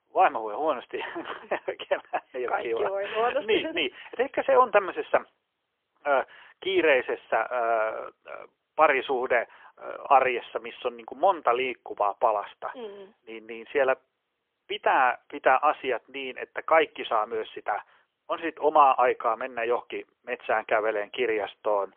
Vaimo voi huonosti. voi huonosti. Niin, niin. Et ehkä se on tämmöisessä äh, kiireisessä äh, arjessa missä on niinku monta liikkuvaa palasta. Mm-hmm. Niin, niin Siellä pitää pitää asiat niin, että kaikki saa myös sitä. On sitten omaa aikaa mennä johonkin metsään käveleen, kirjastoon,